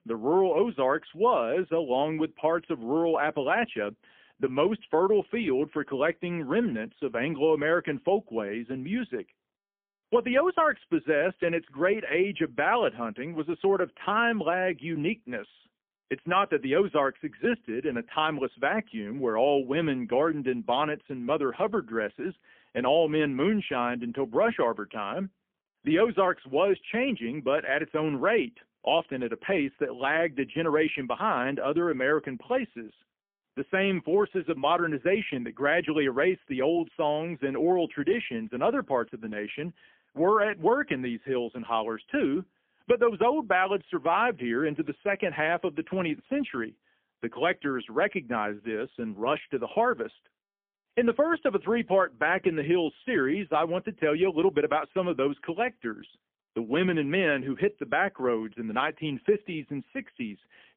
the rural Ozarks was, along with parts of rural Appalachia, the most fertile field for collecting remnants of Anglo American folkways and music. What the Ozarks possessed in its great age of ballad hunting was a sort of time lag uniqueness. It's not that the Ozarks existed in a timeless vacuum where all women gardened in bonnets and Mother Hubbard dresses and all men moonshined until brush arbor time. The Ozarks was changing, but at its own rate, often at a pace that lagged a generation behind other American places. The same forces of modernization that gradually erased the old songs and oral traditions in other parts of the nation were at work in these hills and hollers, too. But those old ballads survived here into the second half of the 20th century. The collectors recognized this and rushed to the harvest. In the first of a three-part back in the hills series, I want to tell you a little bit about some of those collectors, the women and men who hit the backroads in the 1950s and 60s,